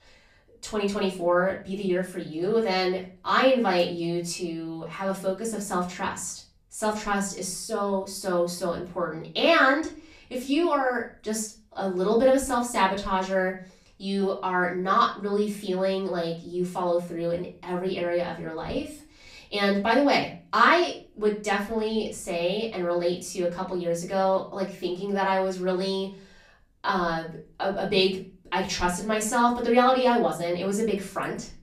be the year for you, then I invite you to have a focus of self trust. Self trust is so, so, so important. And if you are just a little bit of a self sabotager, you are not really feeling like you follow through in every area of your life. And by the way, I would definitely say and relate to a couple years ago, like thinking that I was really uh, a, a big, I trusted myself, but the reality I wasn't. It was a big front.